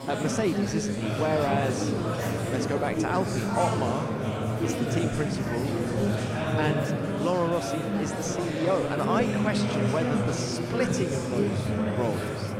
at Mercedes, isn't he? Whereas, let's go back to Alpine, Otmar is the team principal and Laura Rossi is the CEO. And I question whether the splitting of those roles